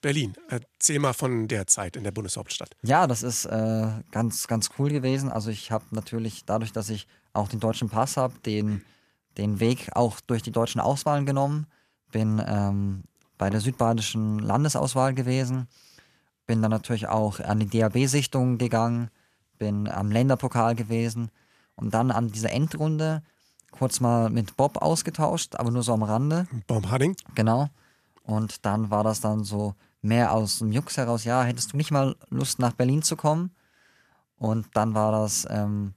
Berlin. Erzähl mal von der Zeit in der Bundeshauptstadt. Ja, das ist äh, ganz, ganz cool gewesen. Also, ich habe natürlich dadurch, dass ich auch den deutschen Pass habe, den, den Weg auch durch die deutschen Auswahlen genommen, bin ähm, bei der südbadischen Landesauswahl gewesen. Bin dann natürlich auch an die DAB-Sichtung gegangen, bin am Länderpokal gewesen und dann an dieser Endrunde kurz mal mit Bob ausgetauscht, aber nur so am Rande. Bob Harding? Genau. Und dann war das dann so mehr aus dem Jux heraus: Ja, hättest du nicht mal Lust, nach Berlin zu kommen? Und dann war das,